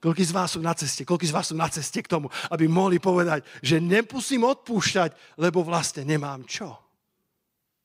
Koľký z vás sú na ceste, koľký z vás sú na ceste k tomu, aby mohli povedať, že nemusím odpúšťať, lebo vlastne nemám čo.